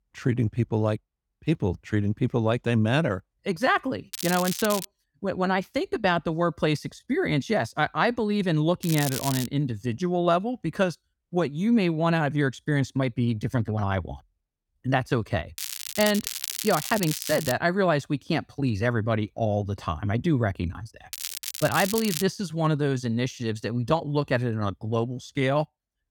treating people like people, treating people like they matter. Exactly, you know. And so, when I think about the workplace experience, yes, I believe in looking at it on an individual level because what you may want out of your experience might be different than what I want, and that's okay. And you know, having said that, I realize we can't please everybody all the time. I do recognize that. But I believe this is one of those initiatives that we don't look at it on a global scale.